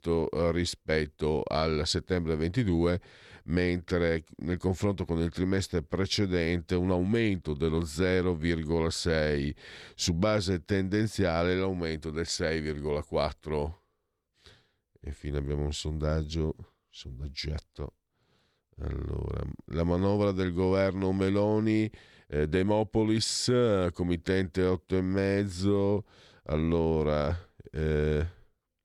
rispetto al settembre 22, mentre nel confronto con il trimestre precedente un aumento dello 0,6%, su base tendenziale l'aumento del 6,4%. E infine abbiamo un sondaggio, un allora, la manovra del governo Meloni, eh, Demopolis, comitente 8 e mezzo. Allora. Eh